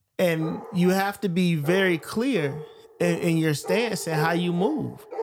and you have to be very clear in, in your stance and how you move